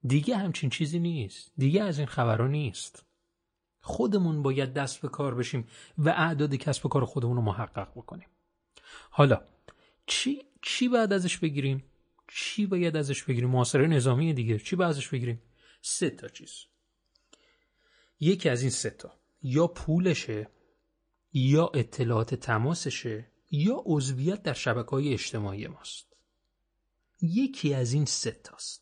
دیگه همچین چیزی نیست دیگه از این خبرها نیست خودمون باید دست به کار بشیم و اعداد کسب و کار خودمون رو محقق بکنیم حالا چی چی بعد ازش بگیریم چی باید ازش بگیریم معاصره نظامی دیگه چی بعد ازش بگیریم سه تا چیز یکی از این سه تا یا پولشه یا اطلاعات تماسشه یا عضویت در شبکه های اجتماعی ماست یکی از این سه تاست